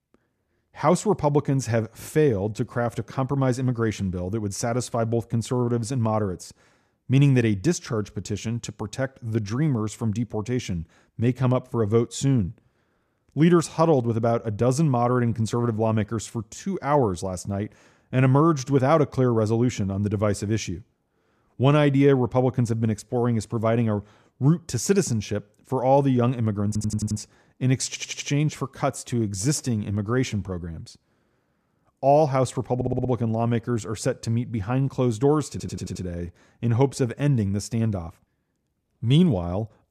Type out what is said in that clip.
house republicans have failed to craft a compromise immigration bill that would satisfy both conservatives and moderates. Meaning that a discharge petition to protect the dreamers from deportation may come up for a vote soon. Leaders huddled with about a dozen moderate and conservative lawmakers for two hours last night and emerged without a clear resolution on the divisive issue. One idea Republicans have been exploring is providing a route to citizenship for all the young immigrants in exchange for cuts to existing immigration programs. All House Republican lawmakers are set to meet behind closed doors today in hopes of ending the standoff. Meanwhile,